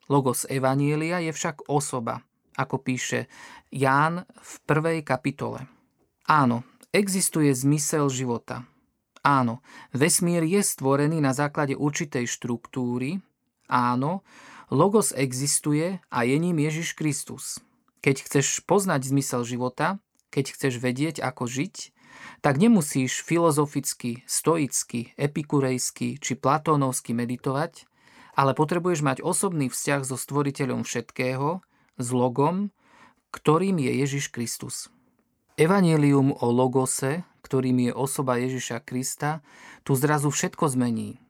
Logos Evanielia je však osoba, ako píše Ján v prvej kapitole. Áno, existuje zmysel života. Áno, vesmír je stvorený na základe určitej štruktúry. Áno, Logos existuje a je ním Ježiš Kristus. Keď chceš poznať zmysel života, keď chceš vedieť, ako žiť, tak nemusíš filozoficky, stoicky, epikurejsky či platónovsky meditovať, ale potrebuješ mať osobný vzťah so stvoriteľom všetkého, s logom, ktorým je Ježiš Kristus. Evangelium o logose, ktorým je osoba Ježiša Krista, tu zrazu všetko zmení.